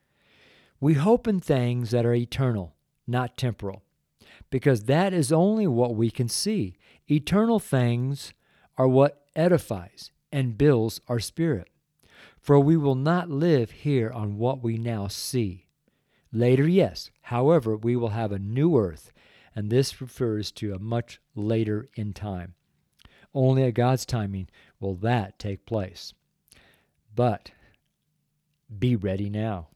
We hope in things that are eternal, not temporal, because that is only what we can see. Eternal things are what edifies and builds our spirit. For we will not live here on what we now see. Later, yes. However, we will have a new earth, and this refers to a much later in time. Only at God's timing will that take place. But, be ready now.